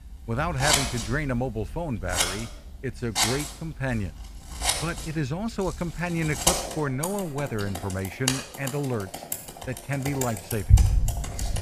without having to drain a mobile phone battery, it's a great companion but it is also a companion equipped for NOAA weather information and alerts that can be life-saving.